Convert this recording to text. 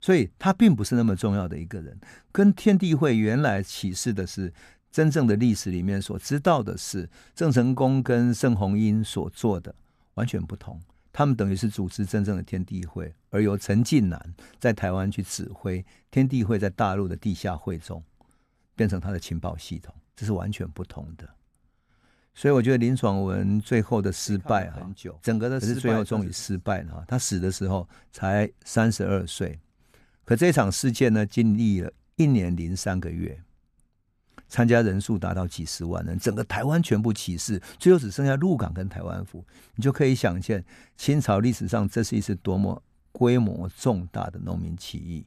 所以他并不是那么重要的一个人。跟天地会原来起事的是。真正的历史里面所知道的是，郑成功跟郑红英所做的完全不同。他们等于是组织真正的天地会，而由陈近南在台湾去指挥天地会在大陆的地下会中变成他的情报系统，这是完全不同的。所以我觉得林爽文最后的失败、啊、很久，整个的失败是最后终于失败,、啊、失败了。他死的时候才三十二岁，可这场事件呢，经历了一年零三个月。参加人数达到几十万人，整个台湾全部歧视，最后只剩下鹿港跟台湾府，你就可以想象清朝历史上这是一次多么规模重大的农民起义